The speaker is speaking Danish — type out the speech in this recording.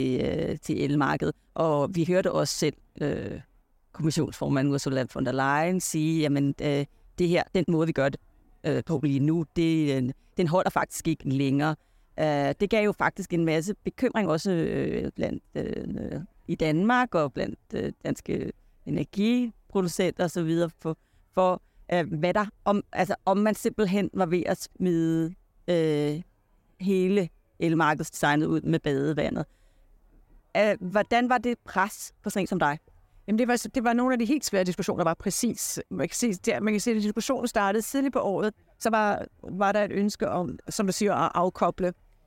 uh, til elmarkedet, og vi hørte også selv uh, kommissionsformanden Ursula von der Leyen sige, jamen uh, det her, den måde vi gør det uh, på lige nu, det, uh, den holder faktisk ikke længere. Uh, det gav jo faktisk en masse bekymring også uh, blandt uh, i Danmark og blandt uh, danske energiproducenter osv. for, for uh, hvad der, om, altså, om man simpelthen var ved at smide uh, hele markedsdesignet ud med badevandet. Æh, hvordan var det pres på sådan en som dig? Jamen det var, det var nogle af de helt svære diskussioner, der var præcis. Man kan se, der, man kan se at diskussionen startede tidligt på året, så var, var, der et ønske om, som du siger, at afkoble.